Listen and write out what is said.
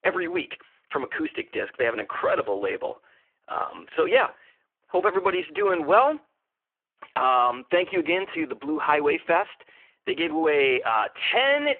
every week from Acoustic Disc. They have an incredible label. Um, so, yeah. Hope everybody's doing well. Um, thank you again to the Blue Highway Fest. They gave away uh, 10